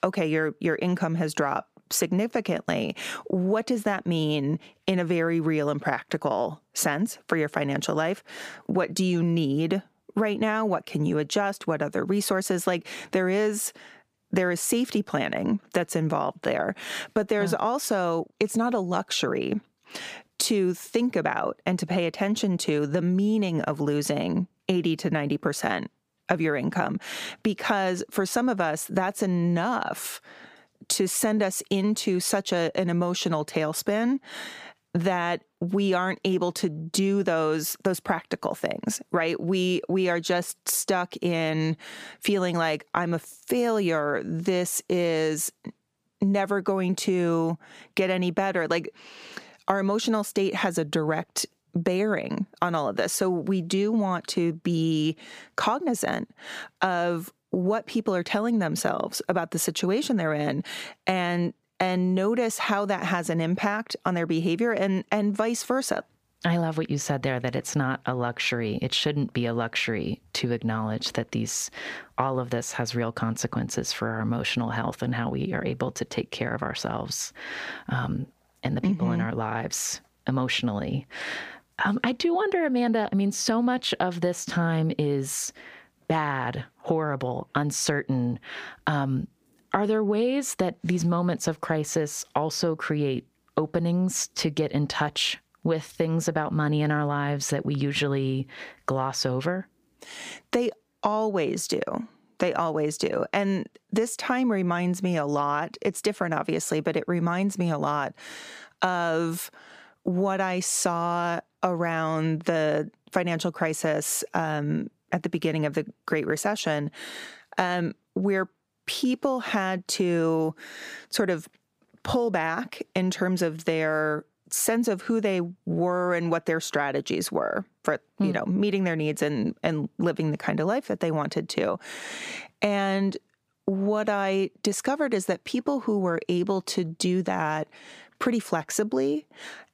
okay, your your income has dropped significantly. What does that mean in a very real and practical sense for your financial life? What do you need right now? What can you adjust? What other resources? Like there is there is safety planning that's involved there. But there's yeah. also it's not a luxury to think about and to pay attention to the meaning of losing 80 to 90% of your income because for some of us that's enough to send us into such a, an emotional tailspin that we aren't able to do those those practical things right we we are just stuck in feeling like i'm a failure this is never going to get any better like our emotional state has a direct bearing on all of this so we do want to be cognizant of what people are telling themselves about the situation they're in and and notice how that has an impact on their behavior and and vice versa i love what you said there that it's not a luxury it shouldn't be a luxury to acknowledge that these all of this has real consequences for our emotional health and how we are able to take care of ourselves um, and the people mm-hmm. in our lives emotionally. Um, I do wonder, Amanda. I mean, so much of this time is bad, horrible, uncertain. Um, are there ways that these moments of crisis also create openings to get in touch with things about money in our lives that we usually gloss over? They always do. They always do, and this time reminds me a lot. It's different, obviously, but it reminds me a lot of what I saw around the financial crisis um, at the beginning of the Great Recession, um, where people had to sort of pull back in terms of their sense of who they were and what their strategies were for, you mm. know, meeting their needs and and living the kind of life that they wanted to. And what I discovered is that people who were able to do that pretty flexibly